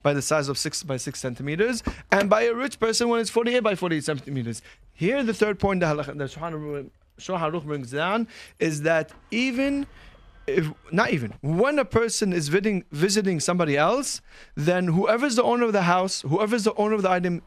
by the size of six by six centimeters and by a rich person when it's 48 by 48 centimeters. Here the third point that brings down is that even... If, not even. When a person is visiting, visiting somebody else, then whoever is the owner of the house, whoever is the owner of the item,